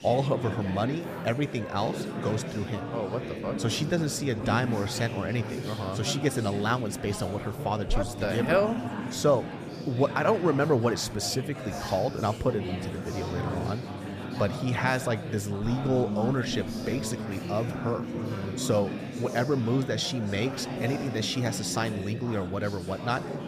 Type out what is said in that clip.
all of her money, everything else goes through him. Oh, what the fuck. So she doesn't see a dime or a cent or anything. Uh-huh. So she gets an allowance based on what her father what chooses the to give hell? her. So, what I don't remember what it's specifically called and I'll put it into the video later mm-hmm. on, but he has like this legal ownership basically of her. Mm-hmm. So, Whatever moves that she makes, anything that she has to sign legally or whatever, whatnot,